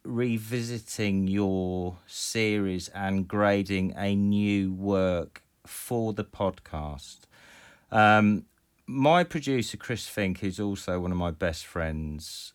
revisiting your series and grading a new work for the podcast. Um, my producer, Chris Fink, who's also one of my best friends,